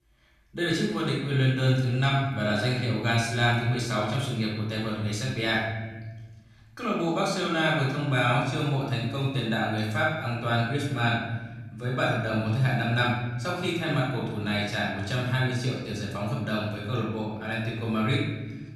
Đây là chiếc vô địch Wimbledon thứ 5 và là danh hiệu Grand Slam thứ 16 trong sự nghiệp của tay vợt người Serbia. Các lạc bộ Barcelona vừa thông báo chiêu mộ thành công tiền đạo người Pháp Antoine Griezmann với bản hợp đồng có thời hạn 5 năm sau khi thay mặt cầu thủ này trả 120 triệu tiền giải phóng hợp đồng với câu lạc bộ Atlético Madrid.